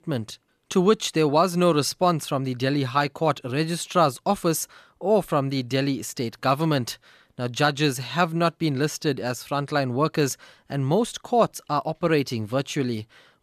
To which there was no response from the Delhi High Court Registrar's Office or from the Delhi State Government. Now, judges have not been listed as frontline workers and most courts are operating virtually.